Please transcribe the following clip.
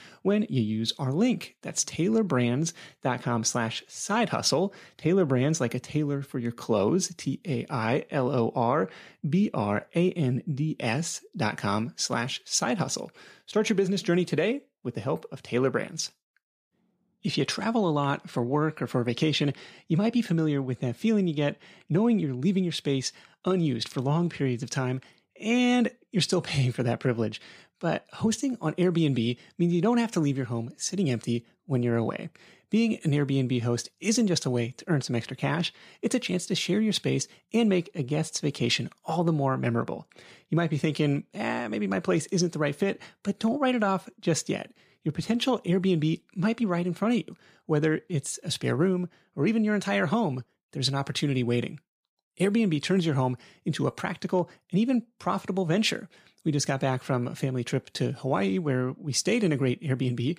when you use our link. That's taylorbrands.com slash side hustle. Taylor Brands, like a tailor for your clothes, T-A-I-L-O-R-B-R-A. ANDS.com slash side hustle. Start your business journey today with the help of Taylor Brands. If you travel a lot for work or for vacation, you might be familiar with that feeling you get knowing you're leaving your space unused for long periods of time. And you're still paying for that privilege. But hosting on Airbnb means you don't have to leave your home sitting empty when you're away. Being an Airbnb host isn't just a way to earn some extra cash. It's a chance to share your space and make a guest's vacation all the more memorable. You might be thinking, eh, maybe my place isn't the right fit, but don't write it off just yet. Your potential Airbnb might be right in front of you. Whether it's a spare room or even your entire home, there's an opportunity waiting. Airbnb turns your home into a practical and even profitable venture. We just got back from a family trip to Hawaii where we stayed in a great Airbnb,